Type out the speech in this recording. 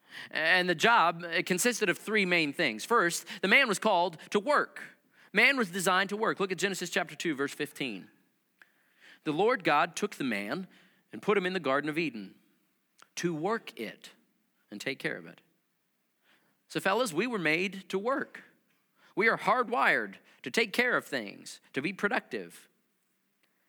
And the job it consisted of three main things. First, the man was called to work. Man was designed to work. Look at Genesis chapter 2 verse 15. The Lord God took the man and put him in the garden of Eden to work it and take care of it. So fellas, we were made to work. We are hardwired to take care of things, to be productive.